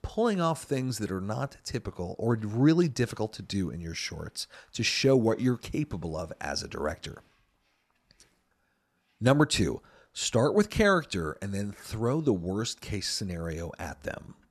pulling off things that are not typical or really difficult to do in your shorts to show what you're capable of as a director. Number 2, Start with character and then throw the worst case scenario at them.